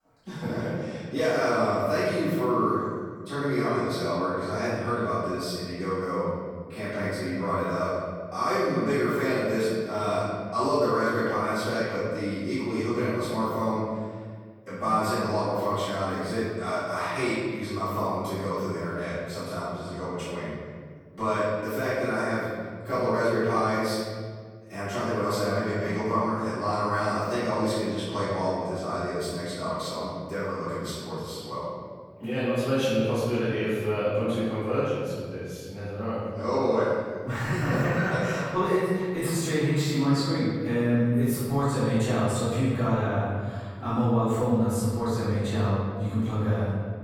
yeah. Uh, thank you for turning me on to this, Albert, because I hadn't heard about this Indiegogo campaign until you brought it up. I'm a bigger fan of this. Uh, I love the Raspberry Pi aspect, but the equally hooking up my smartphone it buys in a lot more functionality because I, I hate using my phone to go through the internet sometimes as a go-between. But the fact that I have a couple of Raspberry Pis, and I'm trying to think what else I have, maybe a BeagleBone lying around, I think all these can just play ball with this idea of this next dock, so I'm definitely looking to support this as well. Yeah, not to mention the possibility of uh, Ubuntu convergence with this. You never know. Oh, boy. well it's it's a straight HDMI screen. Um, it supports MHL. So if you've got a a mobile phone that supports MHL, you can plug a